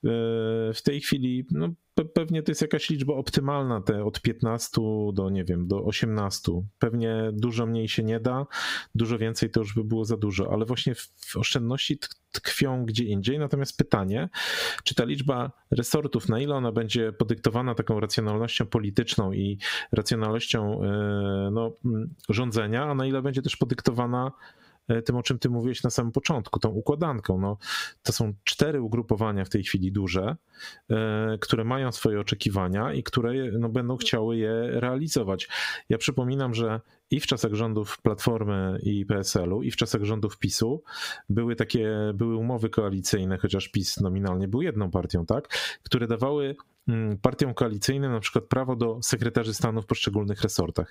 Yy, w tej chwili, no pewnie to jest jakaś liczba optymalna, te od 15 do, nie wiem, do 18. Pewnie dużo mniej się nie da, dużo więcej to już by było za dużo, ale właśnie w oszczędności tk- tkwią gdzie indziej. Natomiast pytanie, czy ta liczba resortów, na ile ona będzie podyktowana taką racjonalnością polityczną i racjonalnością yy, no, rządzenia, a na ile będzie też podyktowana yy, tym, o czym ty mówiłeś na samym początku, tą układanką. No, to są cztery ugrupowania w tej chwili duże, które mają swoje oczekiwania i które no, będą chciały je realizować. Ja przypominam, że i w czasach rządów Platformy i PSL-u, i w czasach rządów PiS-u były takie były umowy koalicyjne, chociaż PiS nominalnie był jedną partią, tak, które dawały partią koalicyjną, na przykład prawo do sekretarzy stanu w poszczególnych